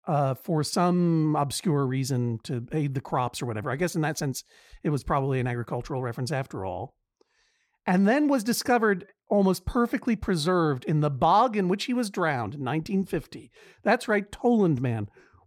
Uh, for some obscure reason to aid the crops or whatever. I guess in that sense, it was probably an agricultural reference after all. And then was discovered almost perfectly preserved in the bog in which he was drowned in 1950. That's right, Toland Man,